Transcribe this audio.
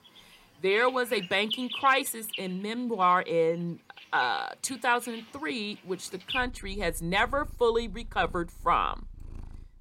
There was a banking crisis in memoir in. Uh, 2003, which the country has never fully recovered from.